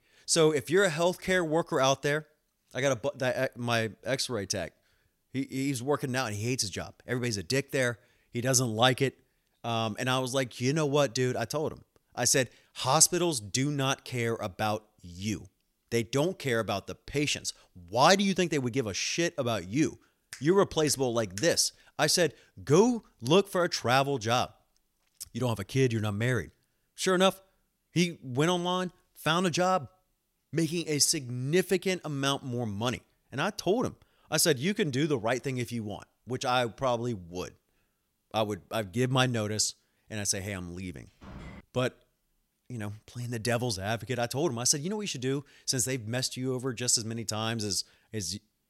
So if you're a healthcare worker out there, I got a, that, my x ray tech. He, he's working now and he hates his job. Everybody's a dick there, he doesn't like it. Um, and I was like, you know what, dude? I told him, I said, hospitals do not care about you they don't care about the patients why do you think they would give a shit about you you're replaceable like this i said go look for a travel job you don't have a kid you're not married sure enough he went online found a job making a significant amount more money and i told him i said you can do the right thing if you want which i probably would i would i give my notice and i say hey i'm leaving but you know, playing the devil's advocate. I told him. I said, "You know what you should do? Since they've messed you over just as many times as as